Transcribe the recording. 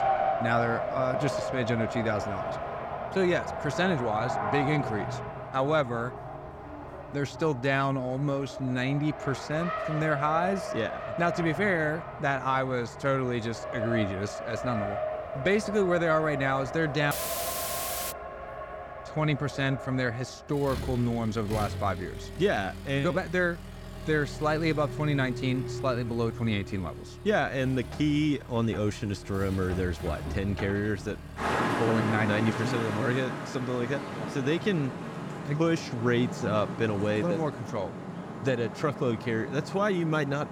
Now they're uh just a smidge under two thousand dollars. So yes, percentage wise, big increase. However, they're still down almost ninety percent from their highs. Yeah. Now to be fair, that high was totally just egregious. That's not normal. Basically where they are right now is they're down. 20% from their historical norms over the last five years. Yeah. And Go back, they're, they're slightly above 2019, slightly below 2018 levels. Yeah, and the key on the ocean is to remember there's, what, 10 carriers that- pulling like 90%, 90% of the market. Yeah. Something like that. Ugh. So they can push rates up in a way a that- A more control. That a truckload carrier- That's why you might not